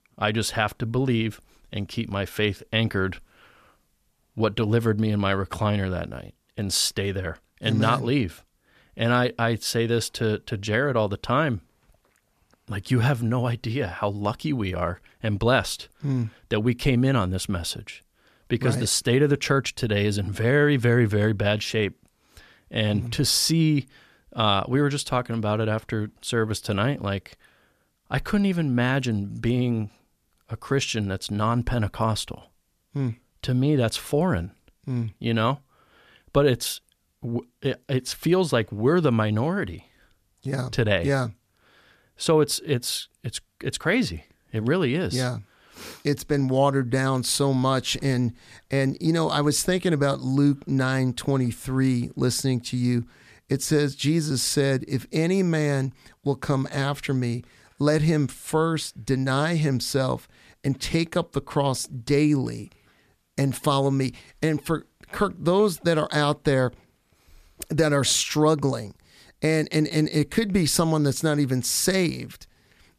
i just have to believe and keep my faith anchored what delivered me in my recliner that night and stay there and Amen. not leave and i, I say this to, to jared all the time like you have no idea how lucky we are and blessed hmm. that we came in on this message because right. the state of the church today is in very, very, very bad shape, and mm. to see, uh, we were just talking about it after service tonight. Like, I couldn't even imagine being a Christian that's non-Pentecostal. Mm. To me, that's foreign. Mm. You know, but it's it, it feels like we're the minority. Yeah. Today. Yeah. So it's it's it's it's crazy. It really is. Yeah it's been watered down so much and and you know i was thinking about luke 9 23 listening to you it says jesus said if any man will come after me let him first deny himself and take up the cross daily and follow me and for kirk those that are out there that are struggling and and, and it could be someone that's not even saved